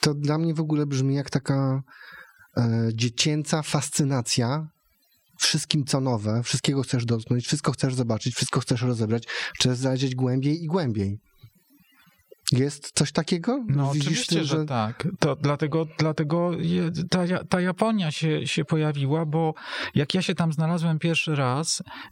to dla mnie w ogóle brzmi jak taka e, dziecięca fascynacja. Wszystkim, co nowe, wszystkiego chcesz dotknąć, wszystko chcesz zobaczyć, wszystko chcesz rozebrać. Chcesz znaleźć głębiej i głębiej. Jest coś takiego? No Widzisz oczywiście, ty, że... że tak. To dlatego dlatego je, ta, ta Japonia się, się pojawiła, bo jak ja się tam znalazłem pierwszy raz,